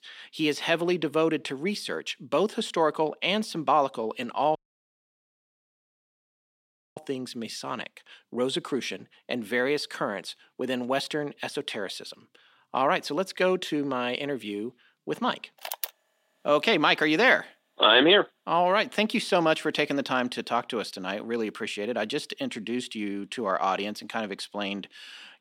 he is heavily devoted to research, both historical and symbolical, in all things Masonic, Rosicrucian, and various currents within Western esotericism. All right, so let's go to my interview with Mike. Okay, Mike, are you there? I'm here. All right. Thank you so much for taking the time to talk to us tonight. Really appreciate it. I just introduced you to our audience and kind of explained